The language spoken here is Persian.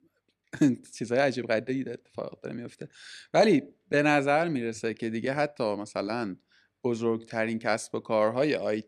چیزهای عجیب قدی دا اتفاق داره میفته ولی به نظر میرسه که دیگه حتی مثلا بزرگترین کسب و کارهای